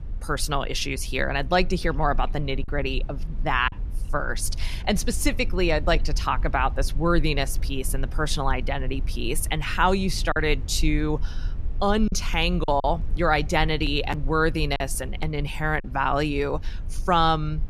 personal issues here, and I'd like to hear more about the nitty gritty of that. First. And specifically, I'd like to talk about this worthiness piece and the personal identity piece and how you started to untangle your identity and worthiness and, and inherent value from